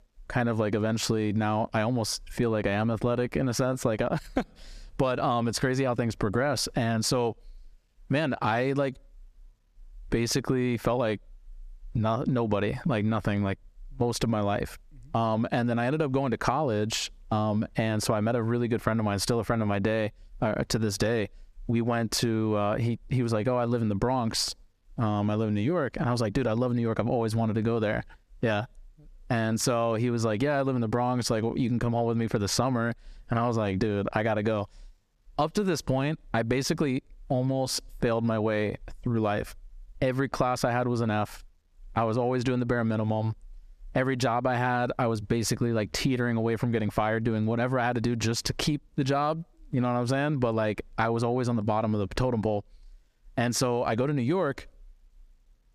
kind of like eventually now I almost feel like I am athletic in a sense. Like, uh, but um, it's crazy how things progress. And so, man, I like basically felt like not, nobody, like nothing, like most of my life. Um, and then I ended up going to college, um, and so I met a really good friend of mine, still a friend of my day, to this day. We went to uh, he he was like, oh, I live in the Bronx, um, I live in New York, and I was like, dude, I love New York, I've always wanted to go there, yeah. And so he was like, yeah, I live in the Bronx, like well, you can come home with me for the summer, and I was like, dude, I gotta go. Up to this point, I basically almost failed my way through life. Every class I had was an F. I was always doing the bare minimum. Every job I had, I was basically like teetering away from getting fired doing whatever I had to do just to keep the job, you know what I'm saying? But like I was always on the bottom of the totem pole. And so I go to New York.